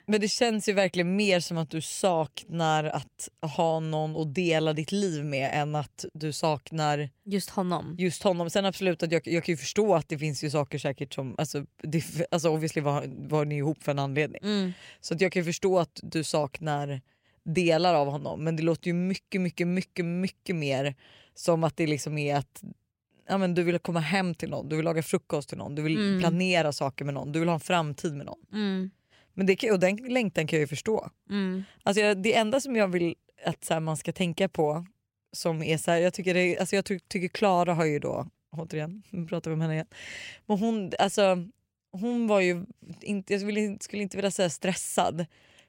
Men Det känns ju verkligen mer som att du saknar att ha någon att dela ditt liv med än att du saknar... Just honom. Just honom. Sen absolut att jag, jag kan ju förstå att det finns ju saker säkert som... Alltså, diff, alltså obviously var, var ni ihop för en anledning. Mm. Så att Jag kan förstå att du saknar delar av honom men det låter ju mycket, mycket mycket, mycket mer som att det liksom är... att Ja, men du vill komma hem till någon, du vill laga frukost till någon, du vill mm. planera saker med någon, du vill ha en framtid med någon. Mm. men det kan, och Den längtan kan jag ju förstå. Mm. Alltså jag, det enda som jag vill att så här, man ska tänka på, som är så här, jag tycker Klara alltså ty- ty- ty- har ju då, återigen pratar vi om henne igen. Men hon, alltså, hon var ju, inte, jag skulle inte, skulle inte vilja säga stressad,